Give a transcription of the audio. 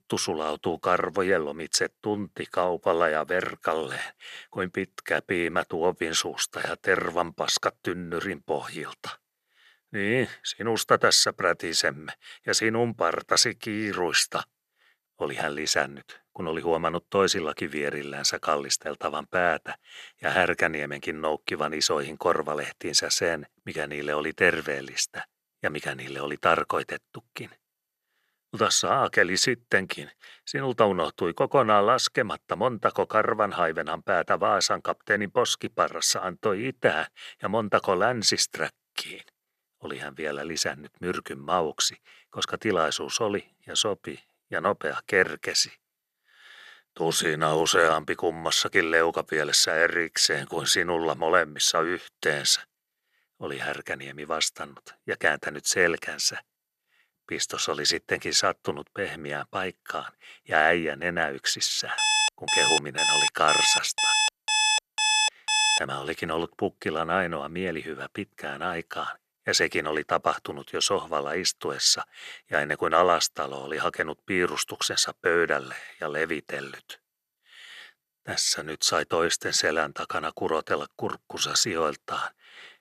sulautuu karvojellomitse tunti kaupalla ja verkalleen, kuin pitkä piimä tuovin suusta ja tervan paskat tynnyrin pohjilta. Niin, sinusta tässä prätisemme ja sinun partasi kiiruista, oli hän lisännyt, kun oli huomannut toisillakin vierillänsä kallisteltavan päätä ja härkäniemenkin noukkivan isoihin korvalehtiinsä sen, mikä niille oli terveellistä ja mikä niille oli tarkoitettukin. Mutta saakeli sittenkin. Sinulta unohtui kokonaan laskematta montako karvanhaivenan päätä Vaasan kapteenin poskiparrassa antoi itää ja montako länsisträkkiin. Oli hän vielä lisännyt myrkyn mauksi, koska tilaisuus oli ja sopi ja nopea kerkesi. Tusina useampi kummassakin leukapielessä erikseen kuin sinulla molemmissa yhteensä, oli Härkäniemi vastannut ja kääntänyt selkänsä. Pistos oli sittenkin sattunut pehmiään paikkaan ja äijän enäyksissään, kun kehuminen oli karsasta. Tämä olikin ollut Pukkilan ainoa mielihyvä pitkään aikaan, ja sekin oli tapahtunut jo sohvalla istuessa, ja ennen kuin alastalo oli hakenut piirustuksensa pöydälle ja levitellyt. Tässä nyt sai toisten selän takana kurotella kurkkusa sijoiltaan,